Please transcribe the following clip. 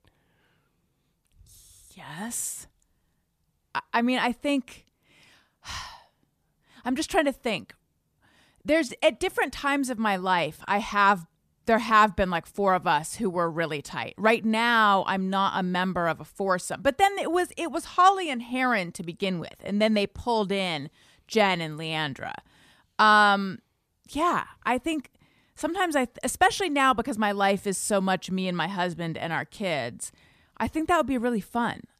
Yes. I, I mean, I think I'm just trying to think. There's at different times of my life I have there have been like four of us who were really tight. Right now, I'm not a member of a foursome, but then it was it was Holly and Heron to begin with, and then they pulled in Jen and Leandra. Um, yeah, I think sometimes I, especially now because my life is so much me and my husband and our kids, I think that would be really fun.